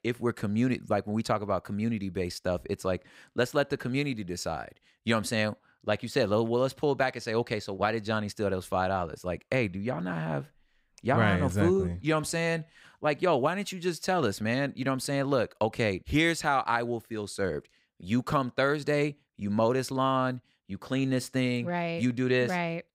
if we're community, like when we talk about community-based stuff, it's like, let's let the community decide. You know what I'm saying? Like you said, well, let's pull back and say, okay, so why did Johnny steal those $5? Like, hey, do y'all not have, y'all right, have no exactly. food? You know what I'm saying? Like, yo, why didn't you just tell us, man? You know what I'm saying? Look, okay, here's how I will feel served. You come Thursday, you mow this lawn, you clean this thing, right. you do this, right.